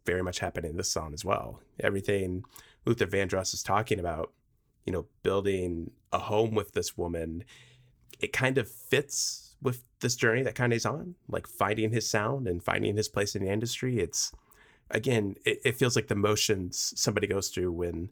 very much happening in this song as well everything Luther Vandross is talking about, you know, building a home with this woman. It kind of fits with this journey that Kanye's on, like finding his sound and finding his place in the industry. It's, again, it, it feels like the motions somebody goes through when